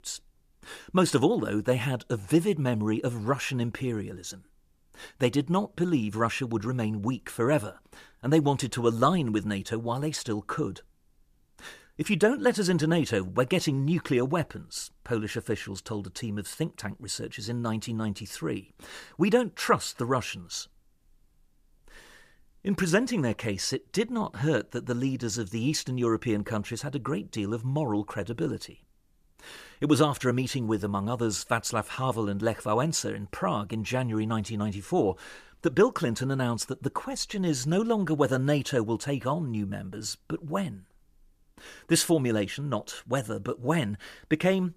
Most of all, though, they had a vivid memory of Russian imperialism. They did not believe Russia would remain weak forever, and they wanted to align with NATO while they still could. If you don't let us into NATO, we're getting nuclear weapons, Polish officials told a team of think tank researchers in 1993. We don't trust the Russians. In presenting their case, it did not hurt that the leaders of the Eastern European countries had a great deal of moral credibility. It was after a meeting with, among others, Vaclav Havel and Lech Wałęsa in Prague in January 1994 that Bill Clinton announced that the question is no longer whether NATO will take on new members, but when. This formulation, not whether, but when, became